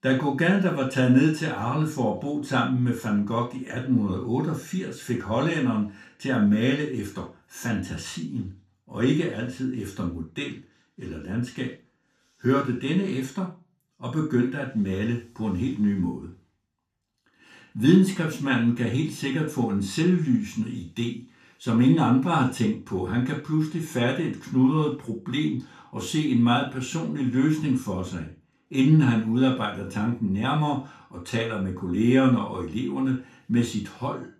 Da Gauguin, der var taget ned til Arle for at bo sammen med van Gogh i 1888, fik hollænderen til at male efter fantasien, og ikke altid efter model eller landskab hørte denne efter og begyndte at male på en helt ny måde. Videnskabsmanden kan helt sikkert få en selvlysende idé, som ingen andre har tænkt på. Han kan pludselig fatte et knudret problem og se en meget personlig løsning for sig. Inden han udarbejder tanken nærmere og taler med kollegerne og eleverne med sit hold,